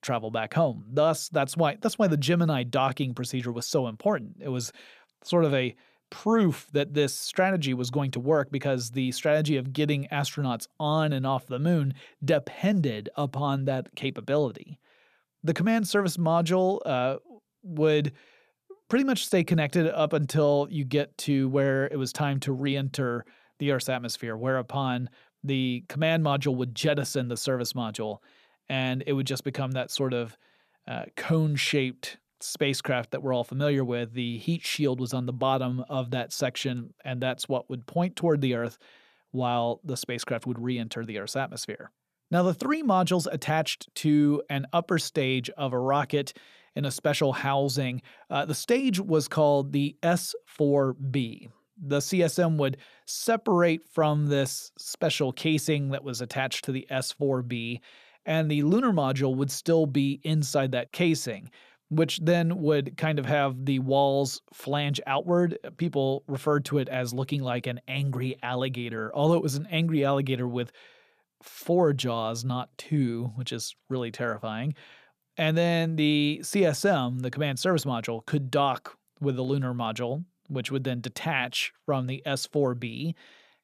travel back home. Thus that's why that's why the Gemini docking procedure was so important. It was sort of a proof that this strategy was going to work because the strategy of getting astronauts on and off the moon depended upon that capability. The command service module uh, would Pretty much stay connected up until you get to where it was time to re-enter the Earth's atmosphere. Whereupon the command module would jettison the service module, and it would just become that sort of uh, cone-shaped spacecraft that we're all familiar with. The heat shield was on the bottom of that section, and that's what would point toward the Earth while the spacecraft would re-enter the Earth's atmosphere. Now, the three modules attached to an upper stage of a rocket in a special housing. Uh, the stage was called the S 4B. The CSM would separate from this special casing that was attached to the S 4B, and the lunar module would still be inside that casing, which then would kind of have the walls flange outward. People referred to it as looking like an angry alligator, although it was an angry alligator with. Four jaws, not two, which is really terrifying. And then the CSM, the Command Service Module, could dock with the Lunar Module, which would then detach from the S 4B.